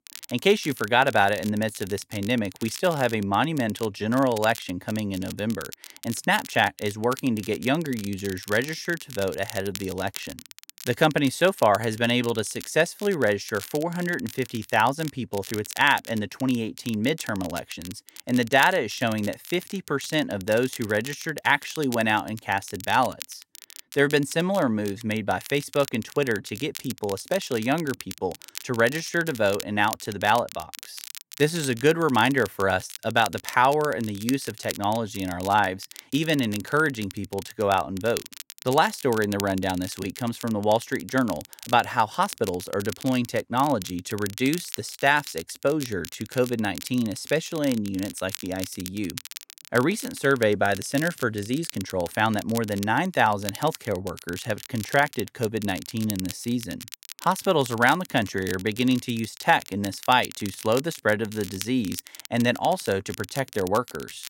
In case you forgot about it in the midst of this pandemic, we still have a monumental general election coming in November, and Snapchat is working to get younger users registered to vote ahead of the election. The company so far has been able to successfully register 450,000 people through its app in the 2018 midterm elections, and the data is showing that 50% of those who registered actually went out and casted ballots. There have been similar moves made by Facebook and Twitter to get people, especially younger people, to register to vote and out to the ballot box. This is a good reminder for us about the power and the use of technology in our lives, even in encouraging people to go out and vote. The last story in the rundown this week comes from the Wall Street Journal about how hospitals are deploying technology to reduce the staff's exposure to COVID 19, especially in units like the ICU. A recent survey by the Center for Disease Control found that more than 9,000 healthcare workers have contracted COVID 19 in this season. Hospitals around the country are beginning to use tech in this fight to slow the spread of the disease and then also to protect their workers.